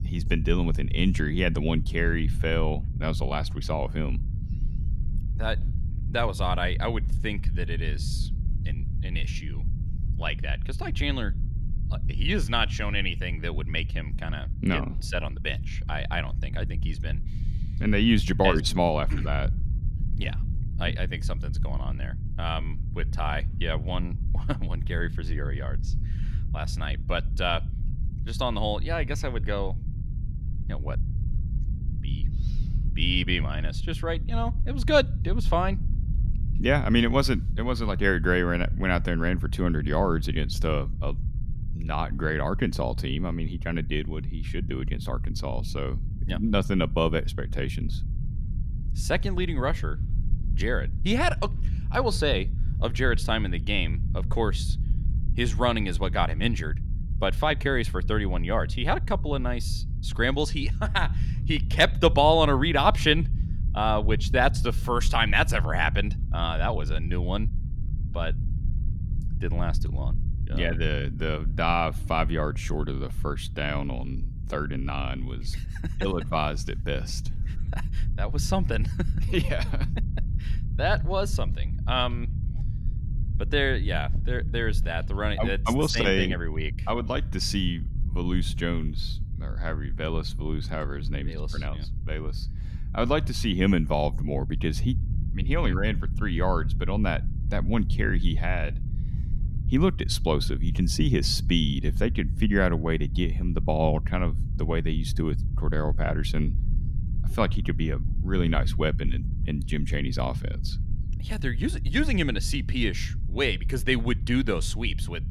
he's been dealing with an injury. He had the one carry fell. That was the last we saw of him. That that was odd. I, I would think that it is an an issue like that because Ty Chandler he has not shown anything that would make him kind of no. get set on the bench. I I don't think. I think he's been and they used Jabari Small after that. Yeah, I, I think something's going on there. Um, with Ty. Yeah one one carry for zero yards last night, but. uh just on the whole, yeah, I guess I would go, you know, what, B, B, B minus, just right. You know, it was good, it was fine. Yeah, I mean, it wasn't. It wasn't like Eric Gray ran, went out there and ran for two hundred yards against a a not great Arkansas team. I mean, he kind of did what he should do against Arkansas, so yeah. nothing above expectations. Second leading rusher, Jared. He had. A, I will say of Jared's time in the game, of course, his running is what got him injured. But five carries for thirty-one yards. He had a couple of nice scrambles. He he kept the ball on a read option, uh, which that's the first time that's ever happened. Uh, that was a new one, but didn't last too long. Uh, yeah, the the dive five yards short of the first down on third and nine was ill advised at best. that was something. yeah, that was something. Um. But there yeah, there there's that. The running that's the same say, thing every week. I would um, like to see Valus Jones or Harry Velus Velus, however his name Valus, is pronounced yeah. Velus. I would like to see him involved more because he I mean he only yeah. ran for three yards, but on that that one carry he had, he looked explosive. You can see his speed. If they could figure out a way to get him the ball kind of the way they used to with Cordero Patterson, I feel like he could be a really nice weapon in, in Jim Cheney's offense. Yeah, they're using using him in a CP ish way because they would do those sweeps with